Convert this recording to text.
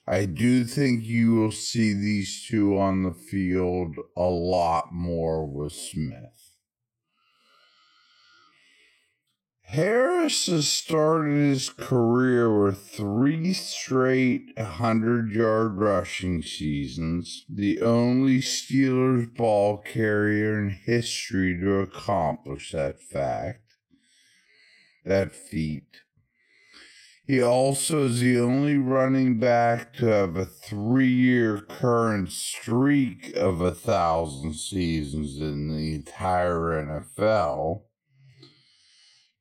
I do think you will see these two on the field a lot more with Smith. Harris has started his career with three straight 100-yard rushing seasons, the only Steelers ball carrier in history to accomplish that fact, that feat. He also is the only running back to have a three-year current streak of a thousand seasons in the entire NFL.